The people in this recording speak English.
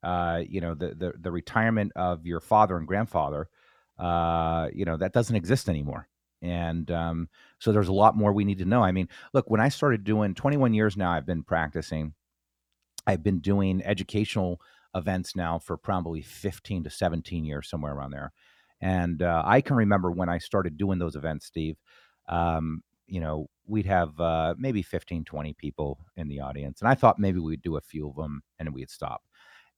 you know the, the the retirement of your father and grandfather. Uh, you know that doesn't exist anymore, and um, so there's a lot more we need to know. I mean, look, when I started doing 21 years now, I've been practicing. I've been doing educational events now for probably 15 to 17 years, somewhere around there, and uh, I can remember when I started doing those events, Steve. Um, you know we'd have uh, maybe 15 20 people in the audience and i thought maybe we'd do a few of them and we'd stop